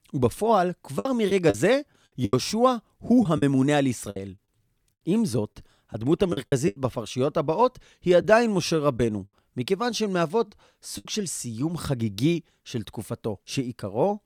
ובפועל, כבר מרגע זה, יהושע הוא הממונה על ישראל. עם זאת, הדמות המרכזית בפרשיות הבאות היא עדיין משה רבנו, מכיוון שהן מהוות סוג של סיום חגיגי של תקופתו, שעיקרו